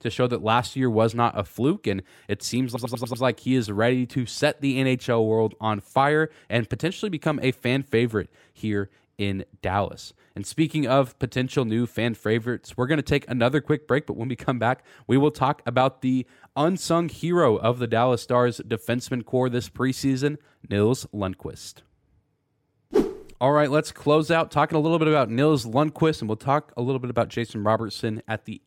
to show that last year was not a fluke. And it seems like he is ready to set the NHL world on fire and potentially become a fan favorite here. In Dallas. And speaking of potential new fan favorites, we're going to take another quick break. But when we come back, we will talk about the unsung hero of the Dallas Stars defenseman core this preseason, Nils Lundquist. All right, let's close out talking a little bit about Nils Lundquist, and we'll talk a little bit about Jason Robertson at the